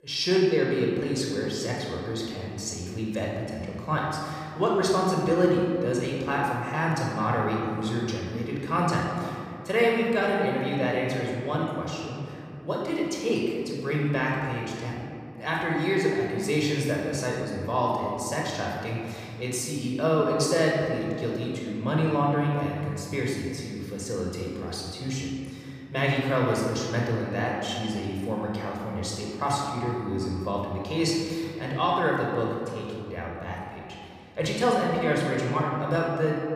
Should there be a place where sex workers can safely vet potential clients? What responsibility does a platform have to moderate user generated content? Today, we've got an interview that answers one question What did it take to bring Backpage down? After years of accusations that the site was involved in sex trafficking, its CEO instead pleaded guilty to money laundering and conspiracy to facilitate prostitution. Maggie Krell was instrumental in that. She is a former California state prosecutor who was involved in the case and author of the book Taking Down Backpage. And she tells NPR's Rachel Martin about the